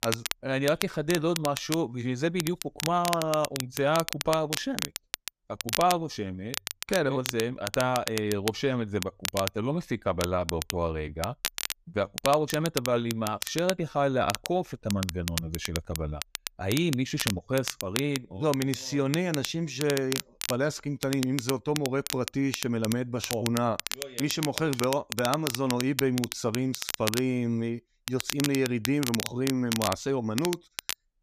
אז אני רק אחדד עוד משהו, ובשביל זה בדיוק הוקמה, הומצאה הקופה הרושמת. הקופה הרושמת, כן, אבל זה, אם אתה רושם את זה בקופה, אתה לא מפיק קבלה באותו הרגע, והקופה רושמת, אבל היא מאפשרת לך לעקוף את המנגנון הזה של הקבלה. האם מישהו שמוכר ספרים... לא, מניסיוני אנשים ש... בעלי עסקים קטנים, אם זה אותו מורה פרטי שמלמד בשכונה, מי שמוכר באמזון או איבי מוצרים, ספרים, יוצאים לירידים ומוכרים מעשי אומנות,